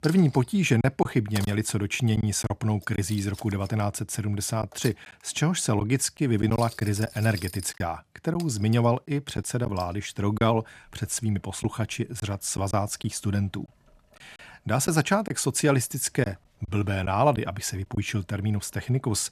První potíže nepochybně měly co dočinění s ropnou krizí z roku 1973, z čehož se logicky vyvinula krize energetická, kterou zmiňoval i předseda vlády Štrogal před svými posluchači z řad svazáckých studentů. Dá se začátek socialistické blbé nálady, aby se vypůjčil termínus technicus,